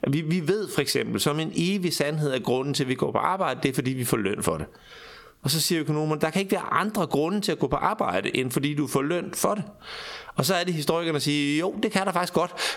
Vi, vi ved for eksempel, som en evig sandhed er grunden til, at vi går på arbejde, det er fordi vi får løn for det. Og så siger økonomerne, der kan ikke være andre grunde til at gå på arbejde, end fordi du får løn for det. Og så er det historikerne, der siger, jo, det kan der faktisk godt,